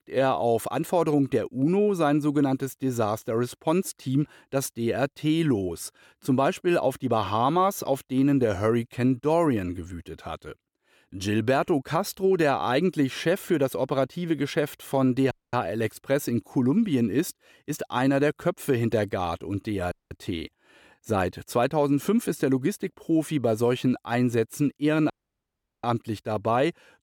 er auf Anforderung der UNO sein sogenanntes Disaster Response Team, das DRT, los. Zum Beispiel auf die Bahamas, auf denen der Hurricane Dorian gewütet hatte. Gilberto Castro, der eigentlich Chef für das operative Geschäft von DHL Express in Kolumbien ist, ist einer der Köpfe hinter GARD und DAT. Seit 2005 ist der Logistikprofi bei solchen Einsätzen ehrenamtlich dabei.